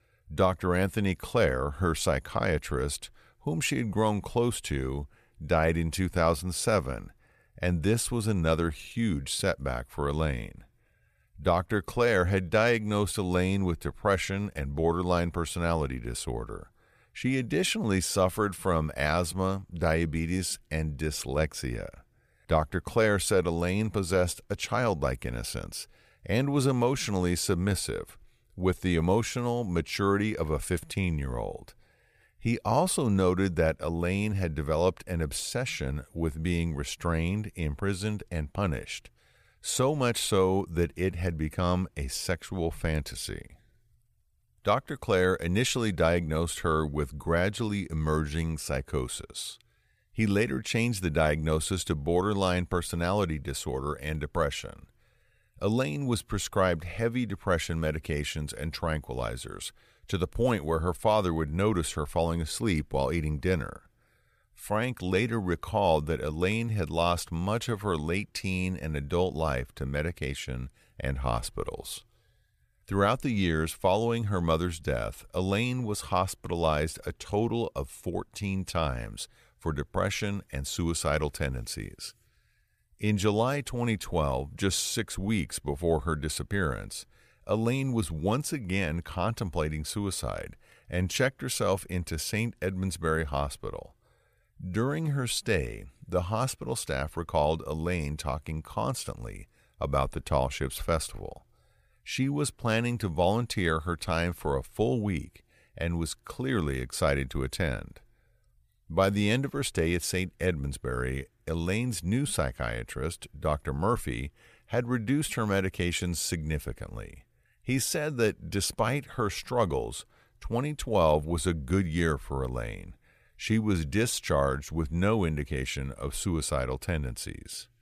Dr. Anthony Clare, her psychiatrist, whom she had grown close to, died in 2007, and this was another huge setback for Elaine. Dr. Clare had diagnosed Elaine with depression and borderline personality disorder. She additionally suffered from asthma, diabetes, and dyslexia. Dr. Clare said Elaine possessed a childlike innocence and was emotionally submissive with the emotional maturity of a 15-year-old. He also noted that Elaine had developed an obsession with being restrained, imprisoned, and punished, so much so that it had become a sexual fantasy. Dr. Claire initially diagnosed her with gradually emerging psychosis. He later changed the diagnosis to borderline personality disorder and depression. Elaine was prescribed heavy depression medications and tranquilizers, to the point where her father would notice her falling asleep while eating dinner. Frank later recalled that Elaine had lost much of her late teen and adult life to medication and hospitals. Throughout the years following her mother's death, Elaine was hospitalized a total of fourteen times for depression and suicidal tendencies. In July twenty twelve, just six weeks before her disappearance, Elaine was once again contemplating suicide and checked herself into saint Edmundsbury Hospital. During her stay the hospital staff recalled Elaine talking constantly about the Tall Ships Festival. She was planning to volunteer her time for a full week and was clearly excited to attend. By the end of her stay at St. Edmundsbury, elaine's new psychiatrist, Dr. Murphy, had reduced her medications significantly. He said that despite her struggles, 2012 was a good year for elaine. She was discharged with no indication of suicidal tendencies.